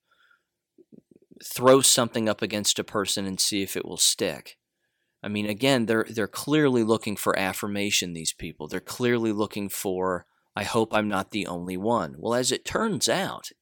Throw something up against a person and see if it will stick. I mean, again, they're, they're clearly looking for affirmation, these people. They're clearly looking for, I hope I'm not the only one. Well, as it turns out,